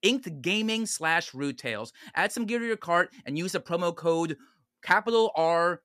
Inked Gaming slash Rude Tales. Add some gear to your cart and use the promo code capital R